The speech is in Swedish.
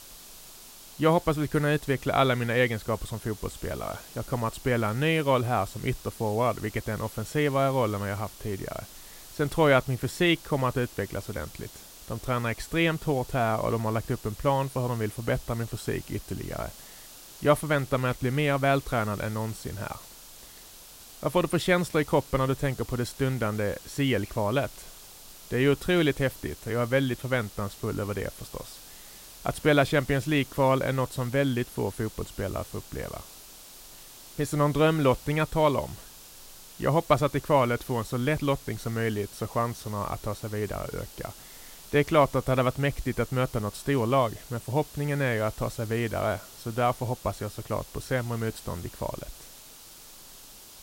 Jag hoppas vi kunna utveckla alla mina egenskaper som fotbollsspelare. Jag kommer att spela en ny roll här som ytterforward, vilket är en offensivare roll än vad jag haft tidigare. Sen tror jag att min fysik kommer att utvecklas ordentligt. De tränar extremt hårt här och de har lagt upp en plan för hur de vill förbättra min fysik ytterligare. Jag förväntar mig att bli mer vältränad än någonsin här. Vad får du för känslor i kroppen när du tänker på det stundande CL-kvalet? Det är otroligt häftigt och jag är väldigt förväntansfull över det förstås. Att spela Champions League-kval är något som väldigt få fotbollsspelare får uppleva. Finns det någon drömlottning att tala om? Jag hoppas att i kvalet får en så lätt lottning som möjligt så chanserna att ta sig vidare ökar. Det är klart att det hade varit mäktigt att möta något storlag, men förhoppningen är ju att ta sig vidare. Så därför hoppas jag såklart på sämre motstånd i kvalet.